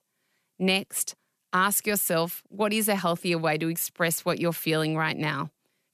Next, ask yourself, What is a healthier way to express what you're feeling right now?